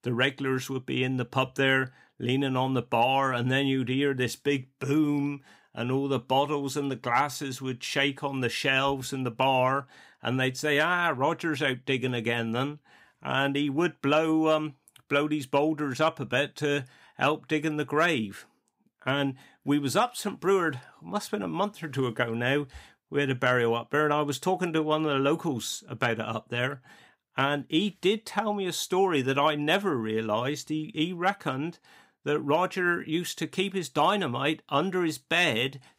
the regulars would be in the pub there leaning on the bar and then you'd hear this big boom and all the bottles and the glasses would shake on the shelves in the bar and they'd say ah roger's out digging again then and he would blow um, blow these boulders up a bit to help dig in the grave and we was up St. Brewerd, must have been a month or two ago now, we had a burial up there, and I was talking to one of the locals about it up there, and he did tell me a story that I never realised. He he reckoned that Roger used to keep his dynamite under his bed